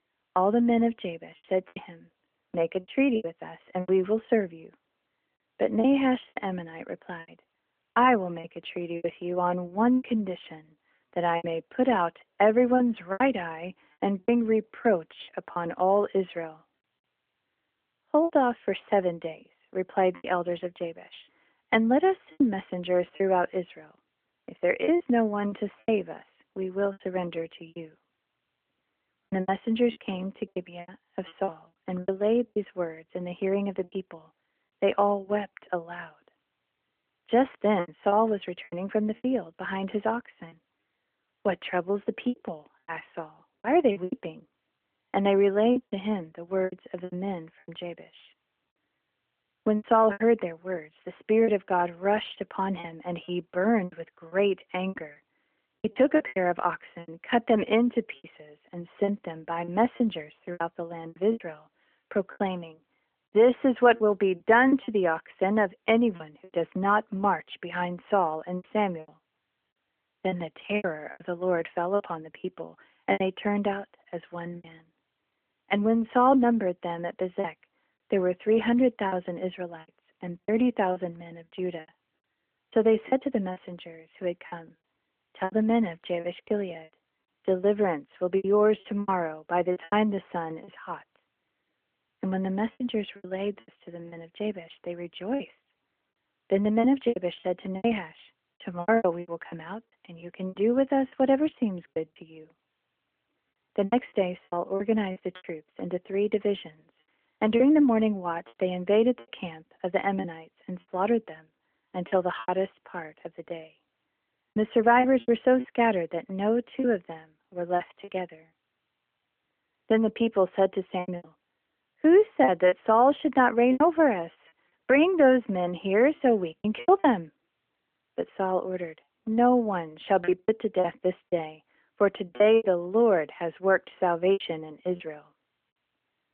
All the men of Jabesh said to him, Make a treaty with us, and we will serve you. But Nahash the Ammonite replied, I will make a treaty with you on one condition, that I may put out every one's right eye and bring reproach upon all Israel. Hold off for seven days, replied the elders of Jabesh. And let us send messengers throughout Israel. If there is no one to save us, we will surrender to you. When the messengers came to Gibeah of Saul and relayed these words in the hearing of the people, they all wept aloud. Just then Saul was returning from the field behind his oxen. What troubles the people? asked Saul. Why are they weeping? And they relayed to him the words of the men from Jabesh. When Saul heard their words the spirit of God rushed upon him and he burned with great anger he took a pair of oxen cut them into pieces and sent them by messengers throughout the land of Israel proclaiming this is what will be done to the oxen of anyone who does not march behind Saul and Samuel then the terror of the Lord fell upon the people and they turned out as one man and when Saul numbered them at Bezek there were three hundred thousand Israelites and thirty thousand men of Judah. So they said to the messengers who had come, Tell the men of Jabesh Gilead, deliverance will be yours tomorrow by the time the sun is hot. And when the messengers relayed this to the men of Jabesh, they rejoiced. Then the men of Jabesh said to Nahash, Tomorrow we will come out, and you can do with us whatever seems good to you. The next day Saul organized the troops into three divisions. And during the morning watch, they invaded the camp of the Ammonites and slaughtered them until the hottest part of the day. And the survivors were so scattered that no two of them were left together. Then the people said to Samuel, Who said that Saul should not reign over us? Bring those men here so we can kill them. But Saul ordered, No one shall be put to death this day, for today the Lord has worked salvation in Israel.